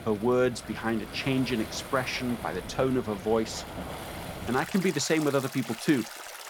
her words, behind a change in expression, by the tone of her voice. And I can be the same with other people too.